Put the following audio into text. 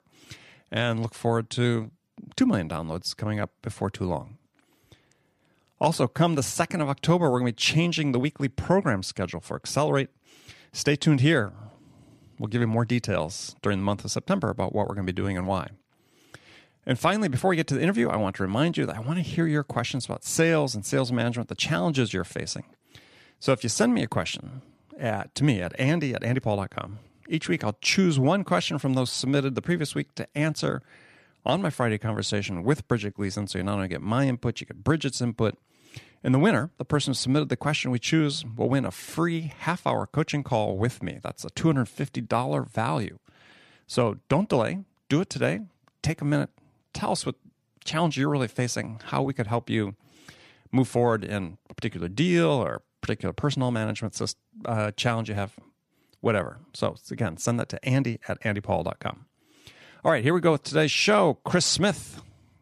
and look forward to 2 million downloads coming up before too long. Also come the second of October we're going to be changing the weekly program schedule for Accelerate. Stay tuned here. We'll give you more details during the month of September about what we're going to be doing and why. And finally, before we get to the interview, I want to remind you that I want to hear your questions about sales and sales management, the challenges you're facing. So if you send me a question at, to me at andy at andypaul.com each week I'll choose one question from those submitted the previous week to answer on my Friday conversation with Bridget Gleason so you not only get my input, you get Bridget's input. In the winner, the person who submitted the question we choose will win a free half-hour coaching call with me. That's a 250 value. So don't delay, do it today. Take a minute. Tell us what challenge you're really facing, how we could help you move forward in a particular deal or particular personal management system, uh, challenge you have, whatever. So again, send that to Andy at Andypaul.com. All right, here we go with today's show, Chris Smith.